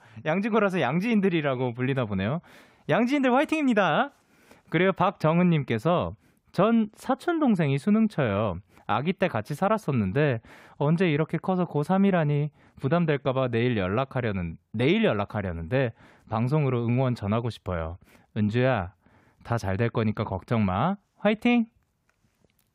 양지고라서 양지인들이라고 불리나 보네요. 양지인들 화이팅입니다! 그리고 박정은님께서, 전 사촌동생이 수능 쳐요. 아기 때 같이 살았었는데, 언제 이렇게 커서 고3이라니, 부담될까봐 내일 연락하려는, 내일 연락하려는데, 방송으로 응원 전하고 싶어요. 은주야, 다잘될 거니까 걱정 마. 화이팅!